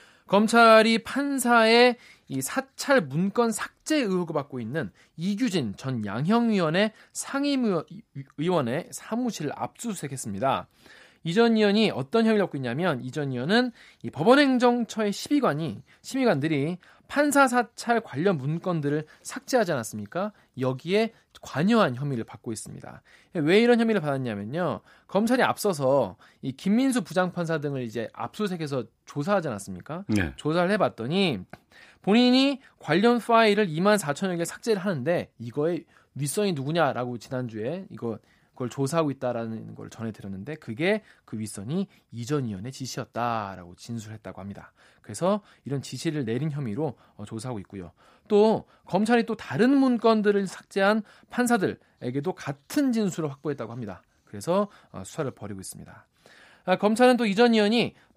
검찰이 판사에 이 사찰 문건 삭제 의혹을 받고 있는 이규진 전 양형위원회 상임 의원의 사무실을 압수수색했습니다. 이전 의원이 어떤 혐의를 받고 있냐면 이전 의원은 이 법원행정처의 심의관이 심의관들이 판사 사찰 관련 문건들을 삭제하지 않았습니까? 여기에 관여한 혐의를 받고 있습니다. 왜 이런 혐의를 받았냐면요 검찰이 앞서서 이 김민수 부장판사 등을 이제 압수수색해서 조사하지 않았습니까? 네. 조사를 해봤더니 본인이 관련 파일을 2만 4천여 개 삭제를 하는데 이거의 윗선이 누구냐라고 지난주에 이거. 그걸 조사하고 있다라는 걸 전해드렸는데 그게 그 윗선이 이전위원회 지시였다라고 진술했다고 합니다. 그래서 이런 지시를 내린 혐의로 조사하고 있고요. 또 검찰이 또 다른 문건들을 삭제한 판사들에게도 같은 진술을 확보했다고 합니다. 그래서 수사를 벌이고 있습니다. 아 검찰은 또 이전 의원이